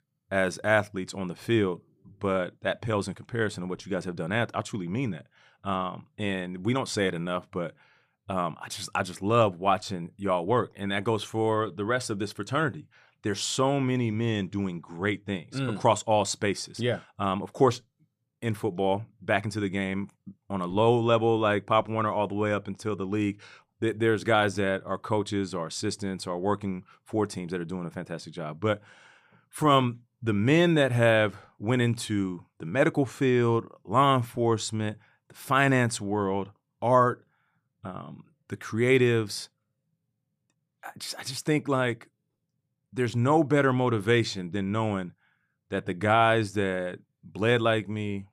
as athletes on the field, but that pales in comparison to what you guys have done at, I truly mean that. Um, and we don't say it enough, but. Um, I just I just love watching y'all work and that goes for the rest of this fraternity. There's so many men doing great things mm. across all spaces. Yeah. Um of course in football, back into the game on a low level like Pop Warner all the way up until the league, th- there's guys that are coaches or assistants or working for teams that are doing a fantastic job. But from the men that have went into the medical field, law enforcement, the finance world, art um, the creatives. I just, I just think like there's no better motivation than knowing that the guys that bled like me,